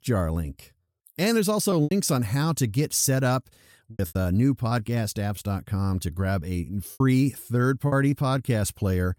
jar link. And there's also links on how to get set up with uh, newpodcastapps.com to grab a free third party podcast player